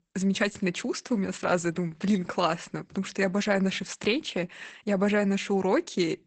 замечательное чувство у меня сразу. Я думаю, блин, классно, потому что я обожаю наши встречи, я обожаю наши уроки.